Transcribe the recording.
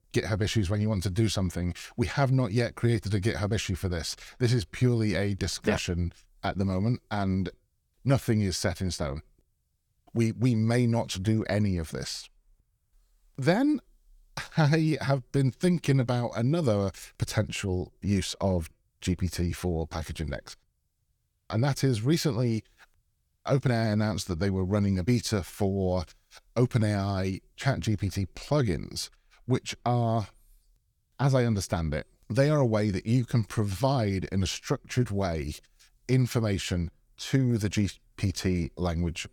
GitHub issues when you want to do something. We have not yet created a GitHub issue for this. This is purely a discussion yeah. at the moment, and nothing is set in stone. We we may not do any of this. Then, I have been thinking about another potential use of GPT for package index, and that is recently, OpenAI announced that they were running a beta for OpenAI ChatGPT plugins. Which are, as I understand it, they are a way that you can provide in a structured way information to the GPT language